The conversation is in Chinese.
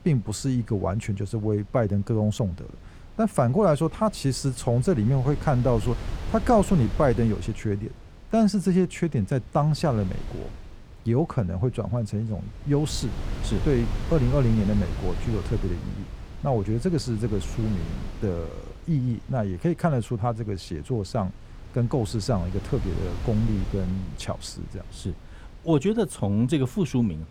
并不是一个完全就是为拜登歌功颂德的。但反过来说，他其实从这里面会看到说，他告诉你拜登有些缺点，但是这些缺点在当下的美国有可能会转换成一种优势，是对二零二零年的美国具有特别的意义。那我觉得这个是这个书名的意义，那也可以看得出他这个写作上跟构思上一个特别的功力跟巧思。这样是，我觉得从这个副书名